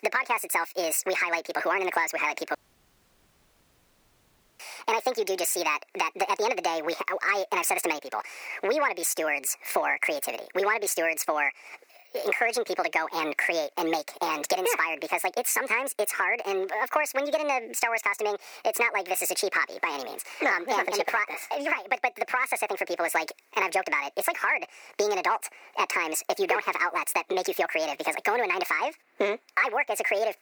the podcast itself is we highlight people who aren't in the clubs, we highlight people And I think you do just see that that the, at the end of the day we I and I've said this to many people, we want to be stewards for creativity. We want to be stewards for encouraging people to go and create and make and get inspired yeah. because like it's sometimes it's hard and of course when you get into Star Wars costuming it's not like this is a cheap hobby by any means. No um, there's and, nothing and cheap the pro about this. right. But but the process I think for people is like and I've joked about it, it's like hard being an adult at times if you don't yeah. have outlets that make you feel creative because like going to a nine to five mm-hmm. I work as a creative